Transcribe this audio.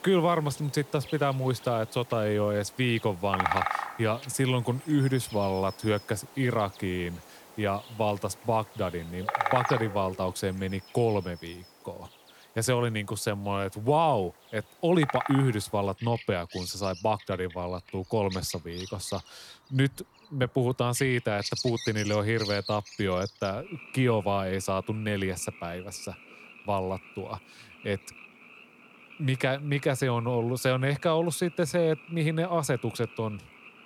Kyllä varmasti, mutta sitten taas pitää muistaa, että sota ei ole edes viikon vanha ja silloin kun Yhdysvallat hyökkäsi Irakiin ja valtas Bagdadin, niin Bagdadin valtaukseen meni kolme viikkoa. Ja se oli niin kuin semmoinen, että vau, wow, että olipa Yhdysvallat nopea, kun se sai Bagdadin vallattua kolmessa viikossa. Nyt me puhutaan siitä, että Putinille on hirveä tappio, että Kiovaa ei saatu neljässä päivässä vallattua. Et mikä, mikä, se on ollut? Se on ehkä ollut sitten se, että mihin ne asetukset on,